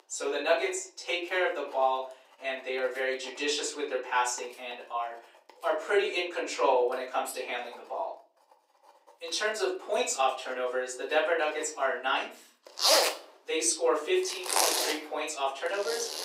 So the Nuggets take care of the ball and they are very judicious with their passing and are, are pretty in control when it comes to handling the ball. In terms of points off turnovers, the Denver Nuggets are ninth. They score 15.3 points off turnovers,